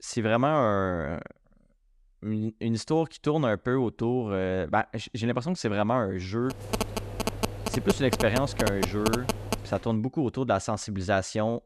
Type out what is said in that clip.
c'est vraiment un, une, une histoire qui tourne un peu autour... Euh, ben, j'ai l'impression que c'est vraiment un jeu. C'est plus une expérience qu'un jeu. Ça tourne beaucoup autour de la sensibilisation euh,